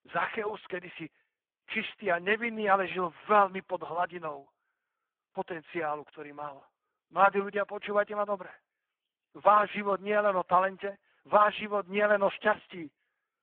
Zacheus, kedy si čistý a nevinný, ale žil veľmi pod hladinou potenciálu, ktorý mal. Mladí ľudia, počúvajte ma dobre. Váš život nie je len o talente, váš život nie je len o šťastí.